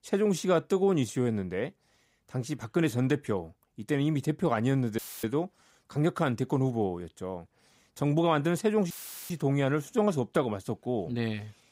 세종시가 뜨거운 이슈였는데 당시 박근혜 전 대표 이때는 이미 대표가 아니었는데도 강력한 대권 후보였죠. 정부가 만드는 세종시 동의안을 수정할 수 없다고 맞섰고 네.